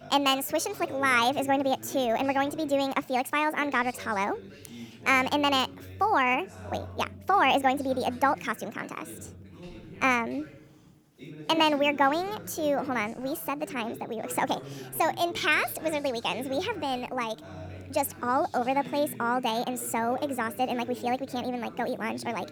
and then swish and flick live is going to be at two and we're going to be doing a felix files on godric's hollow um, and then at four wait yeah four is going to be the adult costume contest um, and then we're going to hold on we said the times that we so okay so in past wizardly weekends we have been like just all over the place all day and so exhausted and like we feel like we can't even like go eat lunch or like